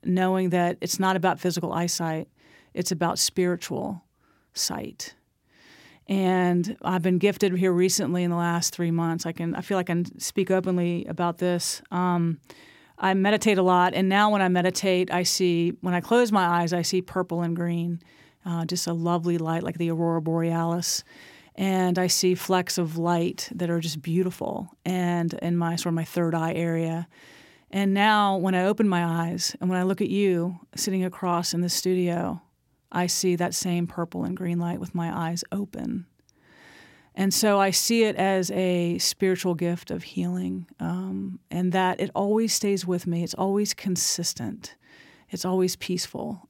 knowing that it's not about physical eyesight, it's about spiritual sight. And I've been gifted here recently in the last three months. I, can, I feel I can speak openly about this. Um, I meditate a lot, and now when I meditate, I see, when I close my eyes, I see purple and green, uh, just a lovely light like the Aurora Borealis. And I see flecks of light that are just beautiful and in my sort of my third eye area. And now when I open my eyes, and when I look at you sitting across in the studio, I see that same purple and green light with my eyes open. And so I see it as a spiritual gift of healing um, and that it always stays with me. It's always consistent it's always peaceful